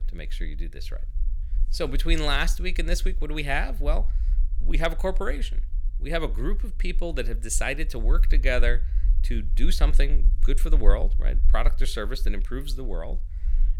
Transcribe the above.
to make sure you do this right. So, between last week and this week, what do we have? Well, we have a corporation. We have a group of people that have decided to work together to do something good for the world, right? Product or service that improves the world.